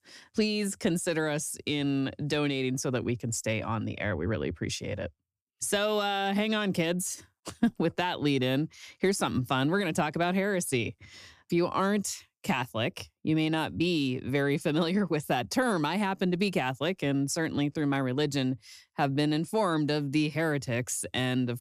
please consider us in donating so that we can stay on the air. We really appreciate it. So, uh, hang on, kids. With that lead in, here's something fun we're going to talk about heresy. If you aren't Catholic, you may not be very familiar with that term. I happen to be Catholic and certainly through my religion have been informed of the heretics and, of